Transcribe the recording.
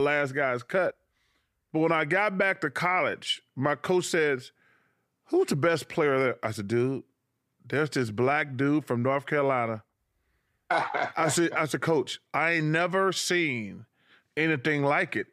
last guys cut. But when I got back to college, my coach says, Who's the best player there? I said, dude, there's this black dude from North Carolina. I said, I said, coach, I ain't never seen anything like it